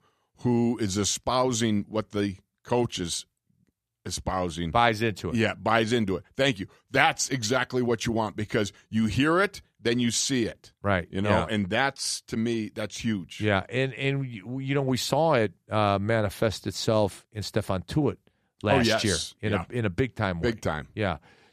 who is espousing what the coach is espousing buys into it yeah buys into it thank you that's exactly what you want because you hear it then you see it right you know yeah. and that's to me that's huge yeah and and you know we saw it uh manifest itself in Stefan toett last oh, yes. year in yeah. a, in a big time way. big time yeah